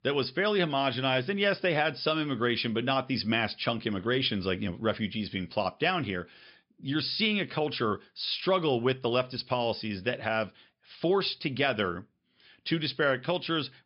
that was fairly homogenized and yes they had some immigration but not these mass chunk immigrations like you know, refugees being plopped down here you're seeing a culture struggle with the leftist policies that have forced together Two disparate cultures,